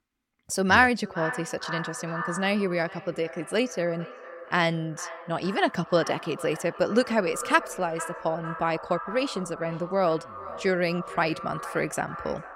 So marriage yeah. equality is such an interesting one because now here we are a couple of decades later, and and not even a couple of decades later, but look how it's capitalised upon by corporations around the world mm. during Pride Month, for example.